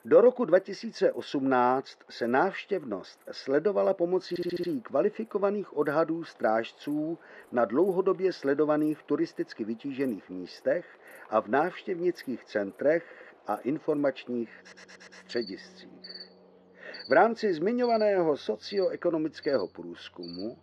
Do roku 2018 se návštěvnost sledovala pomocí kvalifikovaných odhadů strážců na dlouhodobě sledovaných v turisticky vytížených místech a v návštěvnických centrech a informačních střediscích. V rámci zmiňovaného socioekonomického průzkumu